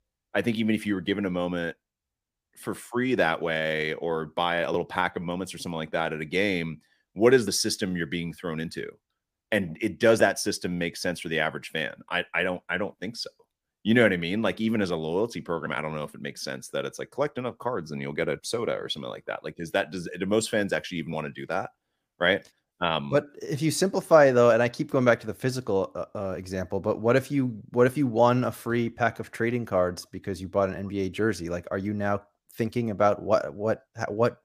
i think even if you were given a moment for free that way or buy a little pack of moments or something like that at a game what is the system you're being thrown into and it does that system make sense for the average fan i i don't i don't think so you know what I mean? Like, even as a loyalty program, I don't know if it makes sense that it's like collect enough cards and you'll get a soda or something like that. Like, is that does do most fans actually even want to do that, right? Um, but if you simplify though, and I keep going back to the physical uh, uh, example, but what if you what if you won a free pack of trading cards because you bought an NBA jersey? Like, are you now thinking about what what